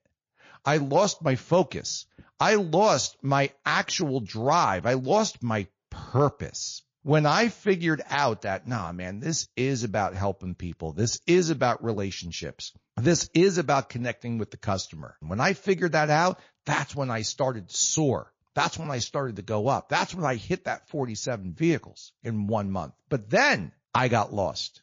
I lost my focus. I lost my actual drive. I lost my purpose. When I figured out that, nah man, this is about helping people. This is about relationships. This is about connecting with the customer. When I figured that out, that's when I started to soar. That's when I started to go up. That's when I hit that 47 vehicles in one month. But then I got lost.